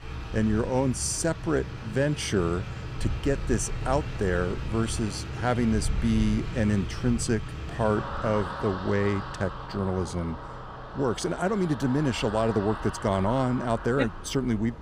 And your own separate venture to get this out there versus having this be an intrinsic part of the way tech journalism works. And I don't mean to diminish a lot of the work that's gone on out there. Certainly, we've